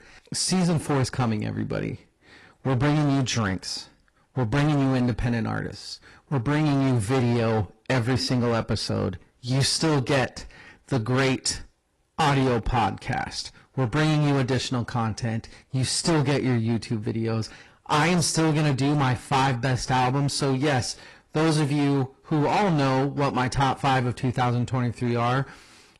season four is coming everybody we're bringing you drinks we're bringing you independent artists we're bringing you video every single episode you still get the great audio podcast we're bringing you additional content you still get your youtube videos I am still gonna do my five best albums. So, yes, those of you who all know what my top five of 2023 are,